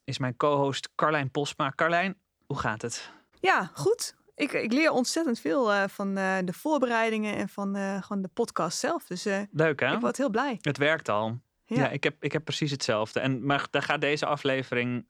is mijn co-host Carlijn Postma. Carlijn, hoe gaat het? Ja, goed. Ik, ik leer ontzettend veel uh, van uh, de voorbereidingen en van uh, gewoon de podcast zelf. Dus uh, leuk hè? Ik word heel blij. Het werkt al. Ja. Ja, ik, heb, ik heb precies hetzelfde. En, maar daar gaat deze aflevering